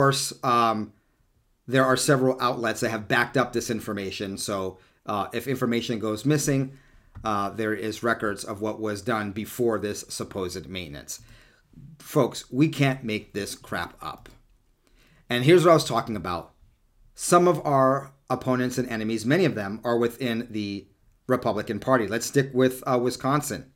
um, there are several outlets that have backed up this information so uh, if information goes missing uh, there is records of what was done before this supposed maintenance folks we can't make this crap up and here's what i was talking about some of our opponents and enemies many of them are within the Republican Party. Let's stick with uh, Wisconsin.